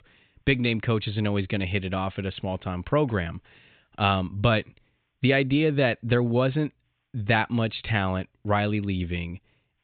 big name coaches aren't always going to hit it off at a small time program. Um, but the idea that there wasn't that much talent Riley leaving